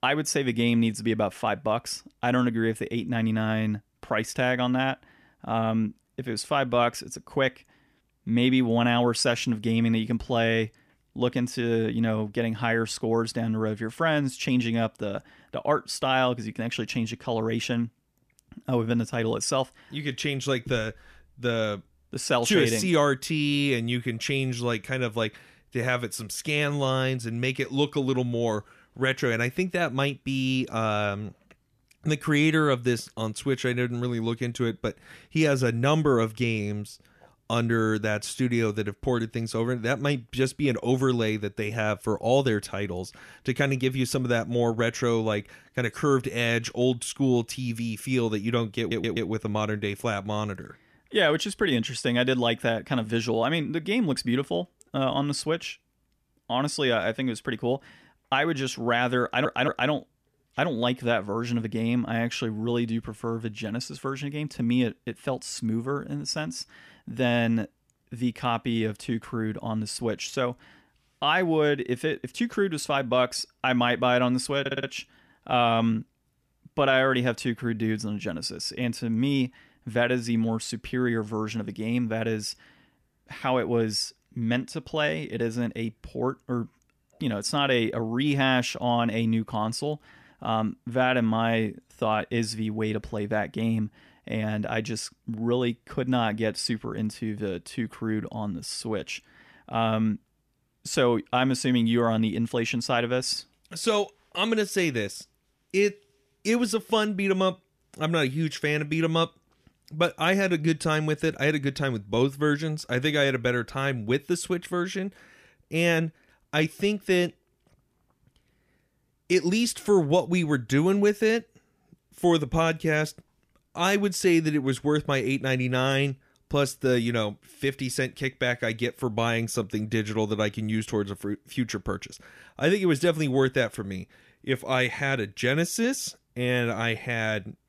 I would say the game needs to be about five bucks. I don't agree with the eight ninety nine price tag on that. Um, if it was five bucks, it's a quick, maybe one hour session of gaming that you can play. Look into you know getting higher scores down the road of your friends. Changing up the the art style because you can actually change the coloration within the title itself. You could change like the the the cell to a CRT, and you can change like kind of like to have it some scan lines and make it look a little more. Retro, and I think that might be um, the creator of this on Switch. I didn't really look into it, but he has a number of games under that studio that have ported things over. That might just be an overlay that they have for all their titles to kind of give you some of that more retro, like kind of curved edge, old school TV feel that you don't get with a modern day flat monitor. Yeah, which is pretty interesting. I did like that kind of visual. I mean, the game looks beautiful uh, on the Switch. Honestly, I think it was pretty cool. I would just rather I don't I don't like that version of the game. I actually really do prefer the Genesis version of the game. To me it, it felt smoother in a sense than the copy of Too Crude on the Switch. So I would if it if Too Crude was five bucks, I might buy it on the Switch. Um, but I already have two crude dudes on the Genesis. And to me, that is the more superior version of the game. That is how it was meant to play. It isn't a port or you know, it's not a, a rehash on a new console. Um, that, in my thought, is the way to play that game. And I just really could not get super into the Too Crude on the Switch. Um, so I'm assuming you are on the inflation side of us. So I'm going to say this it, it was a fun beat em up. I'm not a huge fan of beat em up, but I had a good time with it. I had a good time with both versions. I think I had a better time with the Switch version. And. I think that at least for what we were doing with it for the podcast, I would say that it was worth my 8.99 plus the you know 50 cent kickback I get for buying something digital that I can use towards a future purchase. I think it was definitely worth that for me. If I had a Genesis and I had